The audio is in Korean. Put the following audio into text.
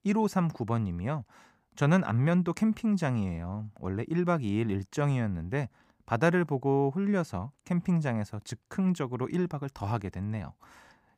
1539번 님이요. 저는 안면도 캠핑장이에요. 원래 1박 2일 일정이었는데 바다를 보고 홀려서 캠핑장에서 즉흥적으로 1박을 더 하게 됐네요.